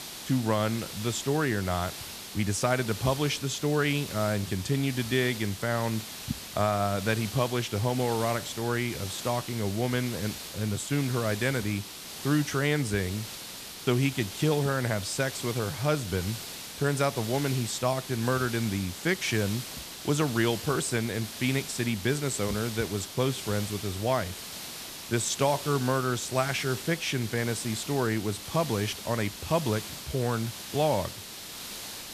to run the story or not. We decided to publish the story uh, and continued to dig and found uh, that he published a homoerotic story of stalking a woman and, and assumed her identity through transing so he could kill her and have sex with her husband. Turns out the woman he stalked and murdered in the fiction was a real person and Phoenix City business owner that was close friends with his wife. This stalker, murder, slasher fiction fantasy story was published on a public porn blog.